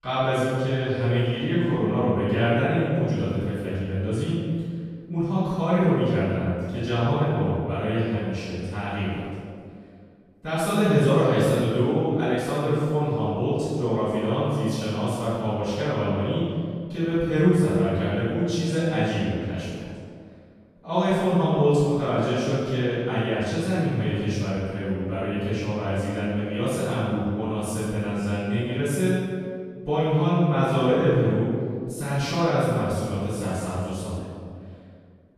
قبل از اینکه همهگیری کرونا رو به گردن این موجودات تفلکی بندازیم اونها کاری رو میکردند که جهان ما رو برای همیشه تغییر داد در سال 1802 الکساندر فون هامبولت جغرافیدان، زیستشناس و کاوشگر آلمانی که به پرو سفر کرده بود چیز عجیبی را کشف کرد. آقای فون هامبولت متوجه شد که اگرچه زمین های کشور پرو برای کشاورزی در مقیاس انبوه مناسب به نظر نمیرسه با این حال مزارع پرو سرشار از محصولات سرسبز و سالم.